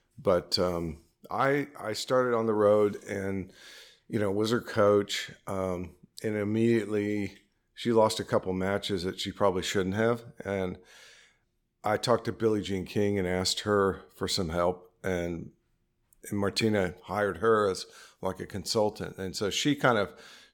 But um, I, I started on the road and, you know, was her coach. Um, and immediately she lost a couple matches that she probably shouldn't have. And I talked to Billie Jean King and asked her for some help. And, and Martina hired her as like a consultant. And so she kind of